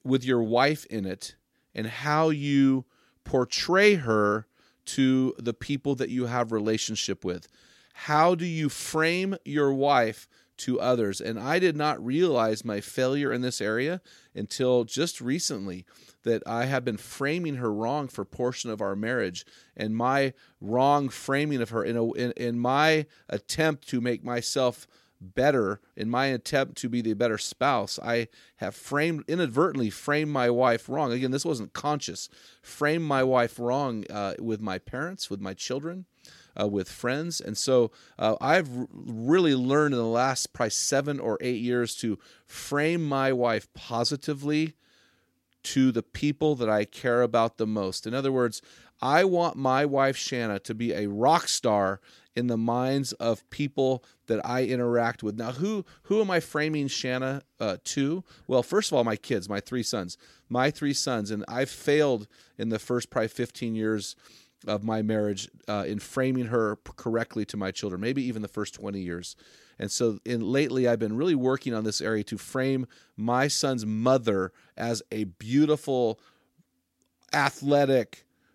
with your wife in it and how you portray her to the people that you have relationship with how do you frame your wife to others, and I did not realize my failure in this area until just recently, that I have been framing her wrong for portion of our marriage, and my wrong framing of her in a, in, in my attempt to make myself better, in my attempt to be the better spouse, I have framed inadvertently framed my wife wrong. Again, this wasn't conscious. Framed my wife wrong uh, with my parents, with my children. Uh, with friends, and so uh, I've r- really learned in the last probably seven or eight years to frame my wife positively to the people that I care about the most. In other words, I want my wife Shanna to be a rock star in the minds of people that I interact with. Now, who who am I framing Shanna uh, to? Well, first of all, my kids, my three sons, my three sons, and I've failed in the first probably fifteen years of my marriage uh, in framing her correctly to my children maybe even the first 20 years and so in lately i've been really working on this area to frame my son's mother as a beautiful athletic